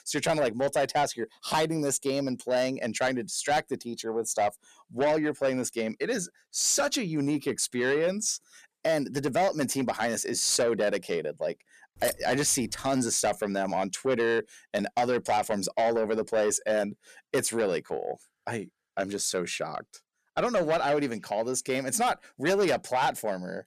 so you're trying to like multitask you're hiding this game and playing and trying to distract the teacher with stuff while you're playing this game it is such a unique experience and the development team behind this is so dedicated like i, I just see tons of stuff from them on twitter and other platforms all over the place and it's really cool i i'm just so shocked I don't know what I would even call this game. It's not really a platformer.